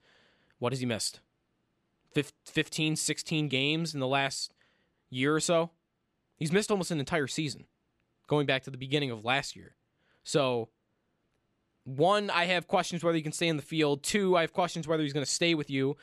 what has he missed? Fif- 15, 16 games in the last year or so? He's missed almost an entire season going back to the beginning of last year. So, one, I have questions whether he can stay in the field. Two, I have questions whether he's going to stay with you,